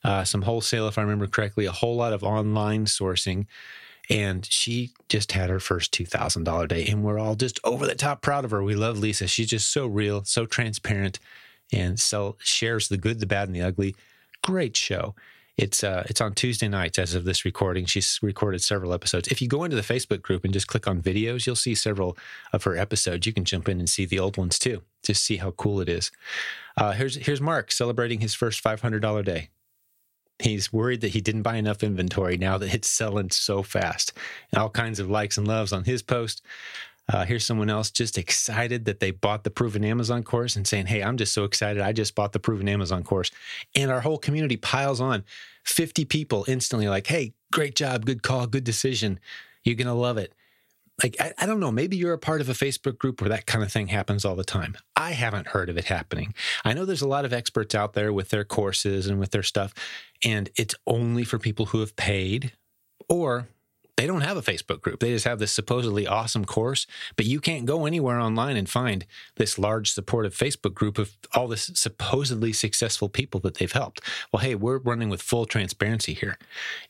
uh, some wholesale, if I remember correctly, a whole lot of online sourcing. And she just had her first $2,000 day, and we're all just over the top proud of her. We love Lisa. She's just so real, so transparent, and so shares the good, the bad, and the ugly. Great show. It's uh, it's on Tuesday nights as of this recording. She's recorded several episodes. If you go into the Facebook group and just click on videos, you'll see several of her episodes. You can jump in and see the old ones too, just see how cool it is. Uh, here's, here's Mark celebrating his first $500 day. He's worried that he didn't buy enough inventory now that it's selling so fast. All kinds of likes and loves on his post. Uh, here's someone else just excited that they bought the proven Amazon course and saying, Hey, I'm just so excited. I just bought the proven Amazon course. And our whole community piles on 50 people instantly, like, Hey, great job, good call, good decision. You're going to love it. Like, I, I don't know. Maybe you're a part of a Facebook group where that kind of thing happens all the time. I haven't heard of it happening. I know there's a lot of experts out there with their courses and with their stuff, and it's only for people who have paid or they don't have a facebook group they just have this supposedly awesome course but you can't go anywhere online and find this large supportive facebook group of all this supposedly successful people that they've helped well hey we're running with full transparency here